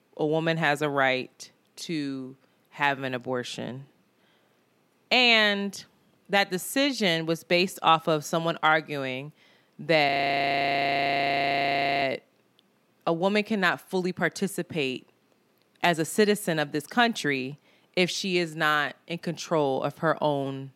A woman has a right to have an abortion, and that decision was based off of someone arguing that a woman cannot fully participate as a citizen of this country if she is not in control of her own